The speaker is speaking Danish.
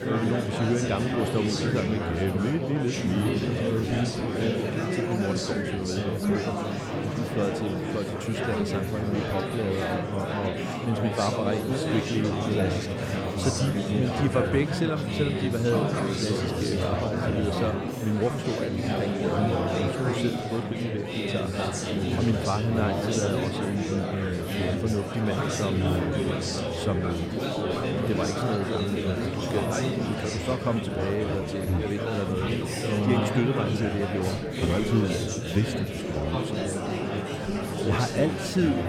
Når jeg øh, nogen, hvis I hører en gammel Gustav Winkelsang med Gæm et lille smil til, og sådan noget uge kvindekor, så er det tit min mor, der står og synger med det hun, blev fløjet til, hun fløjet til Tyskland og sang på alle mulige popplader, og, og, og mens min far var rent strictly øh, klassisk. Så de, men de var begge, selvom, selvom de havde klassisk øh, arbejde og så videre, så min mor forstod alt omkring det der. Hun var hun kunne selv både spille klaver og guitar. Og min far, han har altid været også en, en, en sød og fornuftig mand, som... Øh, som, øh, det var ikke sådan noget gammeldags, men nej, du skal, nej, kan du så komme tilbage, eller til ja. klaveret eller noget. Det, de har egentlig støttet mig altid i det, jeg gjorde. Har du altid vidst, at du skulle være musiker? Jeg har altid